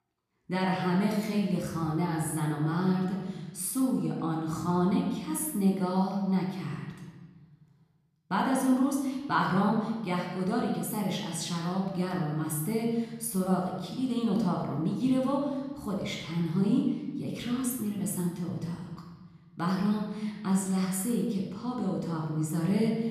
در همه خیلی خانه از زن و مرد سوی آن خانه کس نگاه نکرد. بعد از اون روز بهرام گهگداری که سرش از شراب گرم و مسته سراغ کلید این اتاق رو میگیره و خودش تنهایی یک راست میره به سمت اتاق. بهرام از لحظه ای که پا به اتاق میذاره